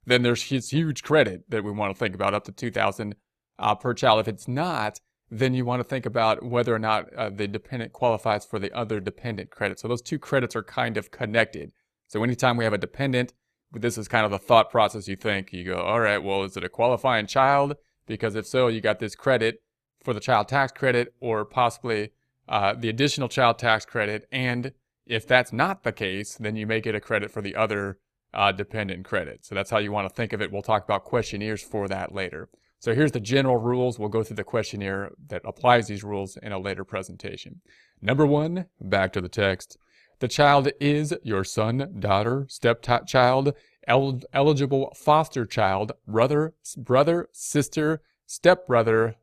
then there's his huge credit that we want to think about up to 2000 uh, per child. If it's not, then you want to think about whether or not uh, the dependent qualifies for the other dependent credit. So those two credits are kind of connected. So anytime we have a dependent, this is kind of the thought process you think. You go, all right, well, is it a qualifying child? Because if so, you got this credit for the child tax credit or possibly uh, the additional child tax credit. And if that's not the case, then you may get a credit for the other uh, dependent credit. So that's how you want to think of it. We'll talk about questionnaires for that later. So here's the general rules. We'll go through the questionnaire that applies these rules in a later presentation. Number one, back to the text. The child is your son, daughter, step child, el- eligible foster child, brother, brother, sister, stepbrother,